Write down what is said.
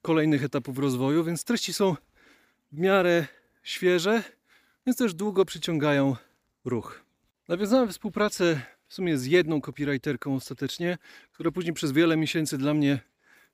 kolejnych etapów rozwoju, więc treści są w miarę świeże, więc też długo przyciągają ruch. Nawiązałem współpracę w sumie z jedną copywriterką ostatecznie, która później przez wiele miesięcy dla mnie